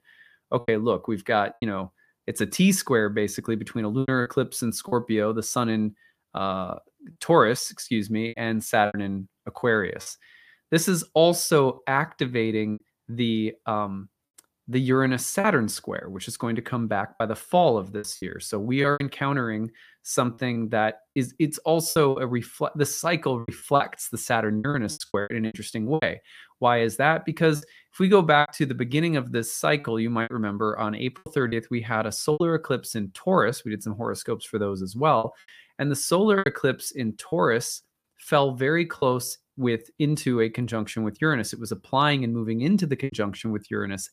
okay, look, we've got, you know, it's a T square basically between a lunar eclipse and Scorpio, the sun in uh, Taurus, excuse me, and Saturn in Aquarius. This is also activating the, um, the Uranus Saturn square, which is going to come back by the fall of this year. So, we are encountering something that is, it's also a reflect, the cycle reflects the Saturn Uranus square in an interesting way. Why is that? Because if we go back to the beginning of this cycle, you might remember on April 30th, we had a solar eclipse in Taurus. We did some horoscopes for those as well. And the solar eclipse in Taurus fell very close. With into a conjunction with Uranus, it was applying and moving into the conjunction with Uranus